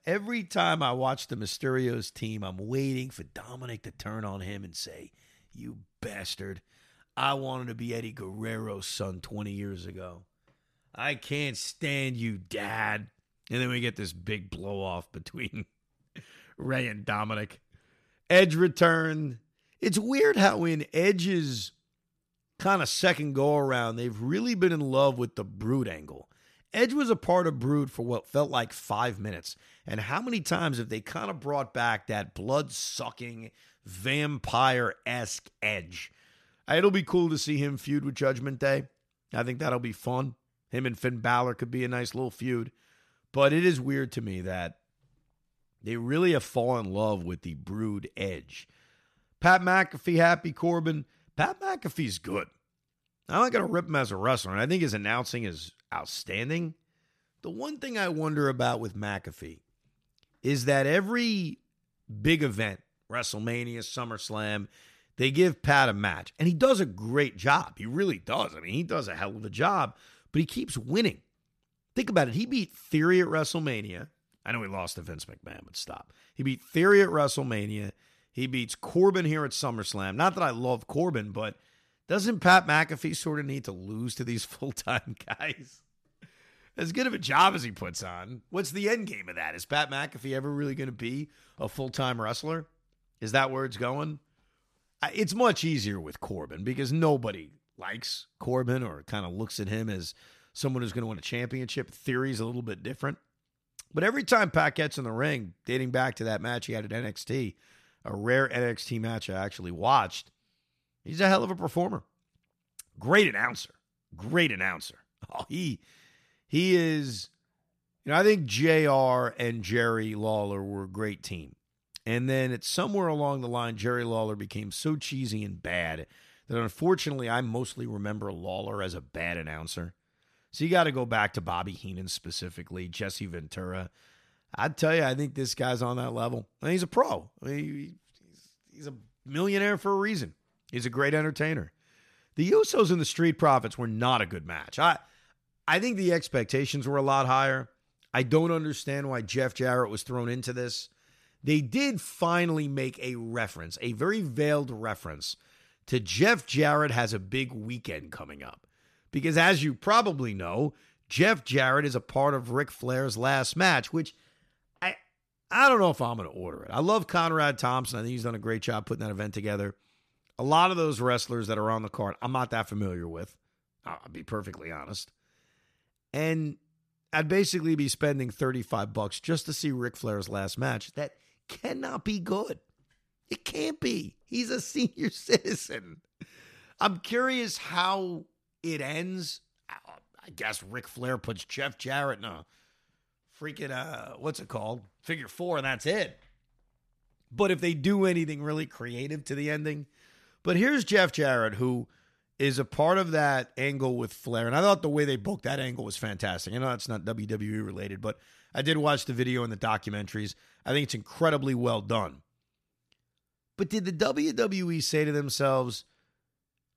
every time I watch the Mysterios team, I'm waiting for Dominic to turn on him and say, You bastard. I wanted to be Eddie Guerrero's son 20 years ago. I can't stand you, Dad. And then we get this big blow off between Ray and Dominic. Edge returned. It's weird how, in Edge's kind of second go around, they've really been in love with the Brood angle. Edge was a part of Brood for what felt like five minutes. And how many times have they kind of brought back that blood sucking, vampire esque Edge? It'll be cool to see him feud with Judgment Day. I think that'll be fun. Him and Finn Balor could be a nice little feud. But it is weird to me that they really have fallen in love with the brood edge. Pat McAfee, Happy Corbin. Pat McAfee's good. I'm not going to rip him as a wrestler, and I think his announcing is outstanding. The one thing I wonder about with McAfee is that every big event, WrestleMania, SummerSlam, they give Pat a match, and he does a great job. He really does. I mean, he does a hell of a job, but he keeps winning. Think about it. He beat Theory at WrestleMania. I know he lost to Vince McMahon, but stop. He beat Theory at WrestleMania. He beats Corbin here at SummerSlam. Not that I love Corbin, but doesn't Pat McAfee sort of need to lose to these full time guys? as good of a job as he puts on, what's the end game of that? Is Pat McAfee ever really going to be a full time wrestler? Is that where it's going? I, it's much easier with Corbin because nobody likes Corbin or kind of looks at him as. Someone who's gonna win a championship. theory is a little bit different. But every time Pat gets in the ring, dating back to that match he had at NXT, a rare NXT match I actually watched, he's a hell of a performer. Great announcer. Great announcer. Oh, he he is, you know, I think JR and Jerry Lawler were a great team. And then it's somewhere along the line, Jerry Lawler became so cheesy and bad that unfortunately I mostly remember Lawler as a bad announcer. So you got to go back to Bobby Heenan specifically, Jesse Ventura. I would tell you, I think this guy's on that level. I and mean, he's a pro. I mean, he's a millionaire for a reason. He's a great entertainer. The Usos and the Street Profits were not a good match. I I think the expectations were a lot higher. I don't understand why Jeff Jarrett was thrown into this. They did finally make a reference, a very veiled reference to Jeff Jarrett has a big weekend coming up. Because as you probably know, Jeff Jarrett is a part of Ric Flair's last match, which I, I don't know if I'm going to order it. I love Conrad Thompson. I think he's done a great job putting that event together. A lot of those wrestlers that are on the card, I'm not that familiar with. I'll be perfectly honest. And I'd basically be spending 35 bucks just to see Ric Flair's last match. That cannot be good. It can't be. He's a senior citizen. I'm curious how. It ends, I guess Rick Flair puts Jeff Jarrett in a freaking uh what's it called? Figure four, and that's it. But if they do anything really creative to the ending, but here's Jeff Jarrett, who is a part of that angle with Flair. And I thought the way they booked that angle was fantastic. I know that's not WWE related, but I did watch the video and the documentaries. I think it's incredibly well done. But did the WWE say to themselves,